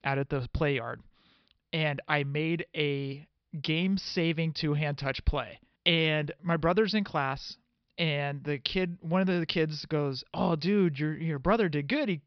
out at the play yard and I made a game saving two-hand touch play. And my brother's in class and the kid one of the kids goes, Oh dude, your your brother did good. He,